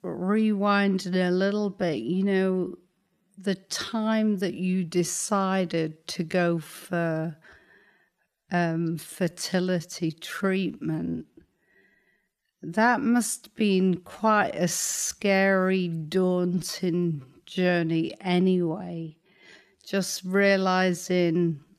rewinding a little bit, you know, the time that you decided to go for um, fertility treatment, that must have been quite a scary, daunting journey. Anyway, just realizing